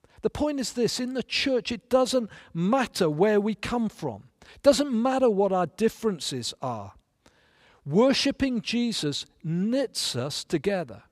The point is this in the church, it doesn't matter where we come from. Doesn't matter what our differences are worshipping Jesus knits us together